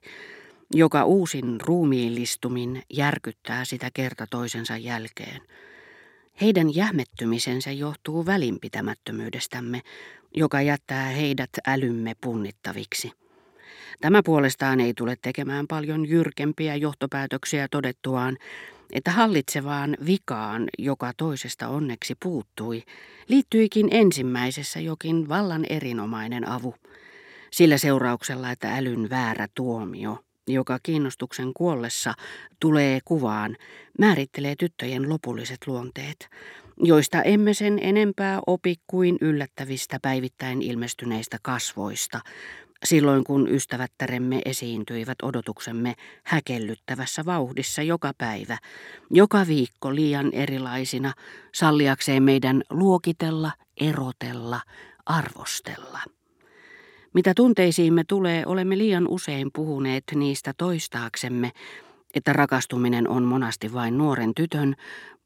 joka uusin ruumiillistumin järkyttää sitä kerta toisensa jälkeen. Heidän jähmettymisensä johtuu välinpitämättömyydestämme joka jättää heidät älymme punnittaviksi. Tämä puolestaan ei tule tekemään paljon jyrkempiä johtopäätöksiä todettuaan, että hallitsevaan vikaan, joka toisesta onneksi puuttui, liittyikin ensimmäisessä jokin vallan erinomainen avu. Sillä seurauksella, että älyn väärä tuomio, joka kiinnostuksen kuollessa tulee kuvaan, määrittelee tyttöjen lopulliset luonteet, joista emme sen enempää opi kuin yllättävistä päivittäin ilmestyneistä kasvoista, silloin kun ystävättäremme esiintyivät odotuksemme häkellyttävässä vauhdissa joka päivä, joka viikko liian erilaisina, salliakseen meidän luokitella, erotella, arvostella. Mitä tunteisiimme tulee, olemme liian usein puhuneet niistä toistaaksemme, että rakastuminen on monasti vain nuoren tytön,